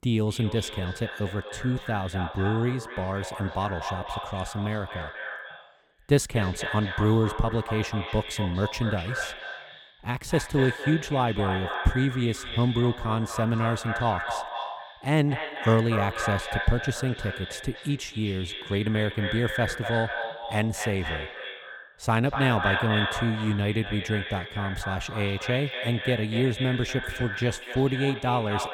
deals and discounts at over 2,000 breweries, bars, and bottle shops across America discounts on brewers publication books and merchandise access to a huge library of previous homebrew con seminars and talks and early access to purchasing tickets to each year's great american beer festival and saver sign up now by going to unitedwedrink.com slash aha and get a year's membership for just $48